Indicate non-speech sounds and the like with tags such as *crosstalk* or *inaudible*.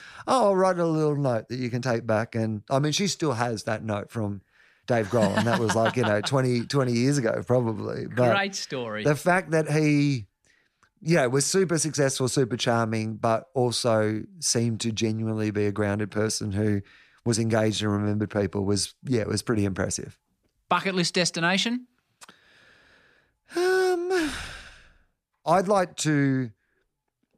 Oh, I'll write a little note that you can take back. And I mean she still has that note from dave grohl and that was like you know *laughs* 20, 20 years ago probably but great story the fact that he yeah, you know, was super successful super charming but also seemed to genuinely be a grounded person who was engaged and remembered people was yeah it was pretty impressive bucket list destination um i'd like to